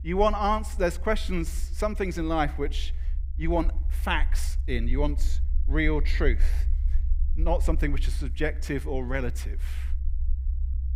you want answers. There's questions. Some things in life which you want facts in. You want real truth, not something which is subjective or relative.